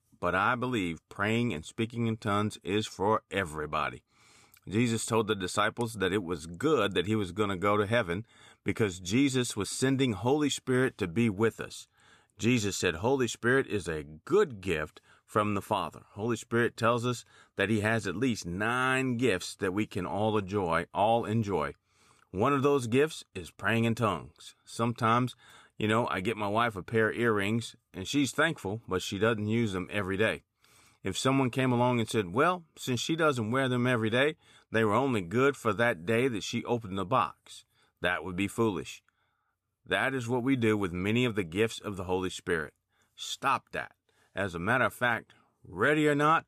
but I believe praying and speaking in tongues is for everybody. Jesus told the disciples that it was good that he was going to go to heaven because Jesus was sending Holy Spirit to be with us. Jesus said Holy Spirit is a good gift from the Father. Holy Spirit tells us that he has at least 9 gifts that we can all enjoy, all enjoy. One of those gifts is praying in tongues. Sometimes, you know, I get my wife a pair of earrings and she's thankful, but she doesn't use them every day. If someone came along and said, "Well, since she doesn't wear them every day, they were only good for that day that she opened the box." That would be foolish. That is what we do with many of the gifts of the Holy Spirit. Stop that. As a matter of fact, ready or not,